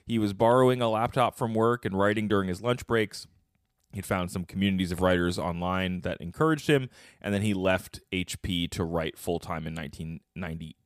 He was borrowing a laptop from work and writing during his lunch breaks. He'd found some communities of writers online that encouraged him. And then he left HP to write full time in